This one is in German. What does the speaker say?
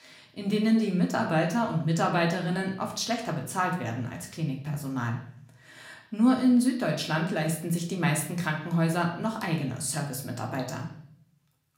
in denen die Mitarbeiter und Mitarbeiterinnen oft schlechter bezahlt werden als Klinikpersonal. Nur in Süddeutschland leisten sich die meisten Krankenhäuser noch eigene Service-Mitarbeiter.